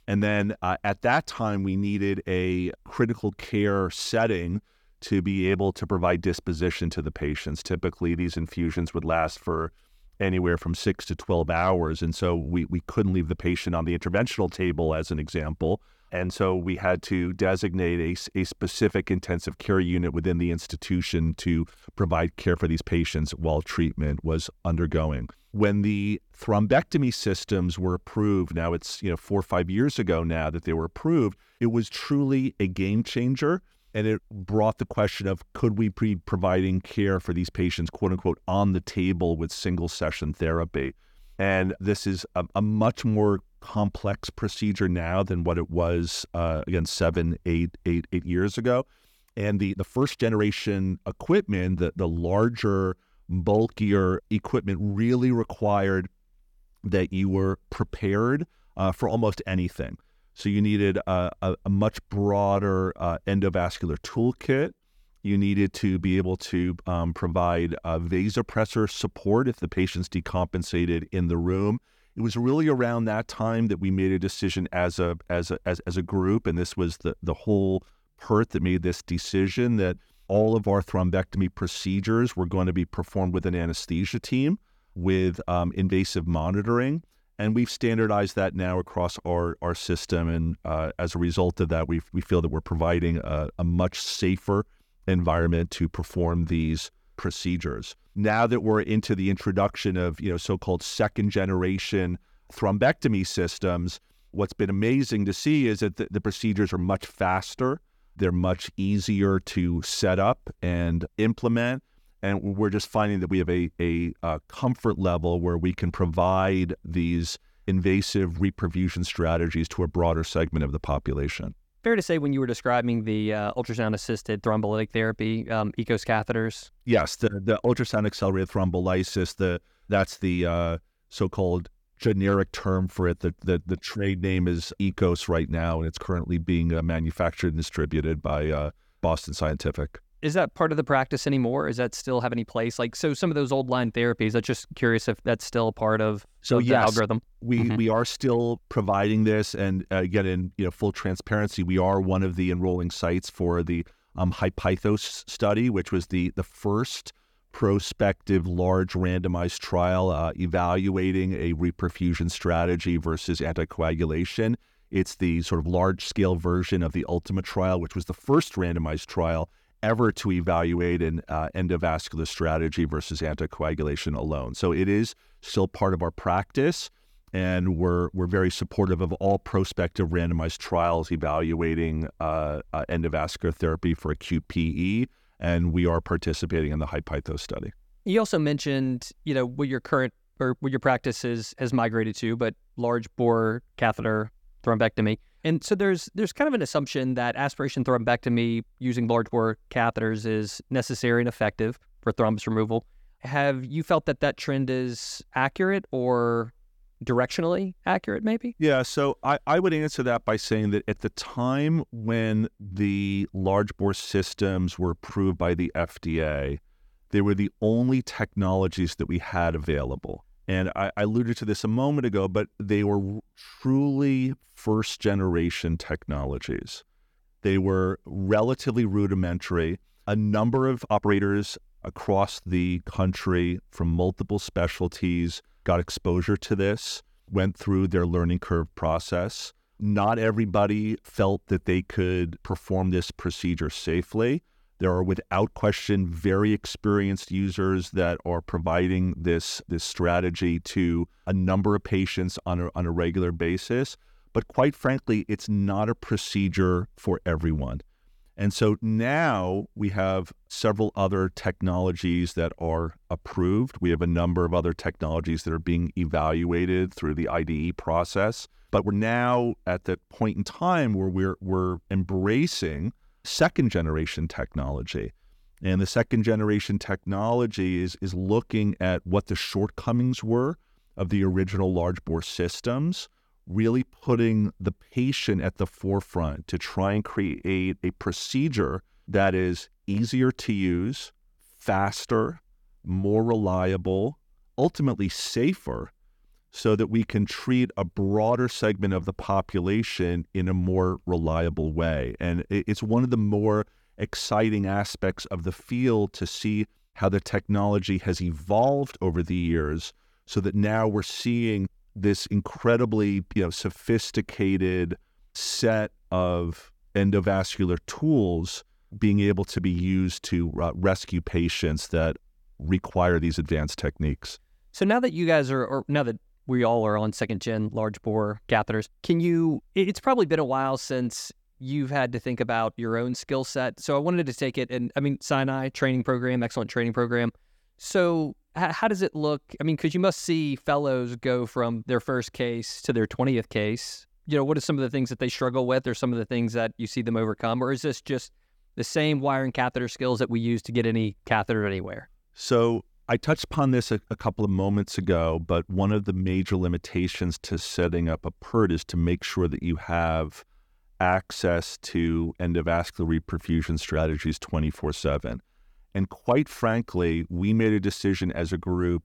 And then uh, at that time we needed a critical care setting to be able to provide disposition to the patients typically these infusions would last for anywhere from six to 12 hours and so we, we couldn't leave the patient on the interventional table as an example and so we had to designate a, a specific intensive care unit within the institution to provide care for these patients while treatment was undergoing when the thrombectomy systems were approved now it's you know four or five years ago now that they were approved it was truly a game changer and it brought the question of could we be providing care for these patients, quote unquote, on the table with single session therapy? And this is a, a much more complex procedure now than what it was uh, again seven, eight, eight, eight years ago. And the the first generation equipment, the, the larger, bulkier equipment, really required that you were prepared uh, for almost anything. So you needed a, a, a much broader uh, endovascular toolkit. You needed to be able to um, provide a vasopressor support if the patient's decompensated in the room. It was really around that time that we made a decision as a, as, a, as, as a group, and this was the, the whole Perth that made this decision that all of our thrombectomy procedures were going to be performed with an anesthesia team with um, invasive monitoring. And we've standardized that now across our, our system, and uh, as a result of that, we've, we feel that we're providing a, a much safer environment to perform these procedures. Now that we're into the introduction of you know so-called second generation thrombectomy systems, what's been amazing to see is that the, the procedures are much faster; they're much easier to set up and implement. And we're just finding that we have a, a, a comfort level where we can provide these invasive reperfusion strategies to a broader segment of the population. Fair to say, when you were describing the uh, ultrasound assisted thrombolytic therapy, um, ECOS catheters? Yes, the, the ultrasound accelerated thrombolysis. The That's the uh, so called generic term for it. The, the, the trade name is ECOS right now, and it's currently being uh, manufactured and distributed by uh, Boston Scientific. Is that part of the practice anymore? Is that still have any place? Like, so some of those old line therapies. I'm just curious if that's still part of so, the, yes, the algorithm. We mm-hmm. we are still providing this, and again, uh, in you know full transparency, we are one of the enrolling sites for the um, hypythos study, which was the the first prospective large randomized trial uh, evaluating a reperfusion strategy versus anticoagulation. It's the sort of large scale version of the Ultima trial, which was the first randomized trial. Ever to evaluate an uh, endovascular strategy versus anticoagulation alone, so it is still part of our practice, and we're we're very supportive of all prospective randomized trials evaluating uh, uh, endovascular therapy for acute PE, and we are participating in the hypythos study. You also mentioned, you know, what your current or what your practice has migrated to, but large bore catheter thrombectomy. And so there's there's kind of an assumption that aspiration thrombectomy using large bore catheters is necessary and effective for thrombus removal. Have you felt that that trend is accurate or directionally accurate, maybe? Yeah, so I, I would answer that by saying that at the time when the large bore systems were approved by the FDA, they were the only technologies that we had available. And I alluded to this a moment ago, but they were truly first generation technologies. They were relatively rudimentary. A number of operators across the country from multiple specialties got exposure to this, went through their learning curve process. Not everybody felt that they could perform this procedure safely. There are, without question, very experienced users that are providing this, this strategy to a number of patients on a, on a regular basis. But quite frankly, it's not a procedure for everyone. And so now we have several other technologies that are approved. We have a number of other technologies that are being evaluated through the IDE process. But we're now at the point in time where we're, we're embracing. Second generation technology. And the second generation technology is looking at what the shortcomings were of the original large bore systems, really putting the patient at the forefront to try and create a, a procedure that is easier to use, faster, more reliable, ultimately safer. So that we can treat a broader segment of the population in a more reliable way, and it's one of the more exciting aspects of the field to see how the technology has evolved over the years. So that now we're seeing this incredibly, you know, sophisticated set of endovascular tools being able to be used to rescue patients that require these advanced techniques. So now that you guys are or now that. We all are on second gen large bore catheters. Can you? It's probably been a while since you've had to think about your own skill set. So I wanted to take it. And I mean, Sinai training program, excellent training program. So, how does it look? I mean, because you must see fellows go from their first case to their 20th case. You know, what are some of the things that they struggle with or some of the things that you see them overcome? Or is this just the same wiring catheter skills that we use to get any catheter anywhere? So, I touched upon this a, a couple of moments ago, but one of the major limitations to setting up a PERT is to make sure that you have access to endovascular reperfusion strategies 24 7. And quite frankly, we made a decision as a group